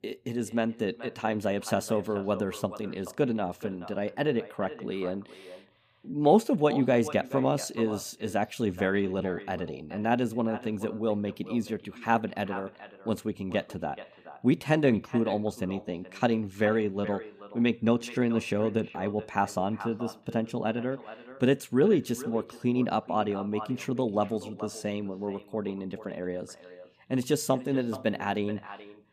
it, it has meant that at times I obsess over whether something is good enough and did I edit it correctly. And most of what you guys get from us is is actually very little editing, and that is one of the things that will make it easier to have an editor once we can get to that. We tend to include almost anything cutting very little. We make notes during the show that I will pass on to this potential editor, but it's really just more cleaning up audio, making sure the levels are the same when we're recording in different areas and it's just something that has been adding,